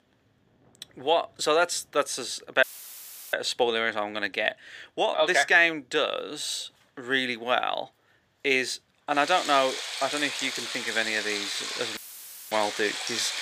what? So that's that's about as a spoiler as I'm gonna get. What okay. this game does really well is, and I don't know, I don't know if you can think of any of these as well, Duke is